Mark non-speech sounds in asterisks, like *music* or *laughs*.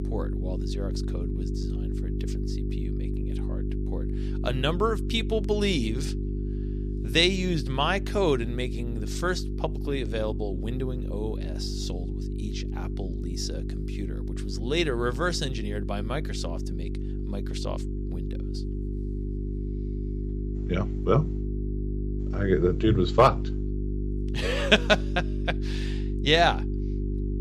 port while the xerox code was designed for a different cpu making it hard to port a number of people believe they used my code in making the first publicly available windowing os sold with each apple lisa computer which was later reverse engineered by microsoft to make microsoft windows yeah well i that dude was fucked *laughs* yeah.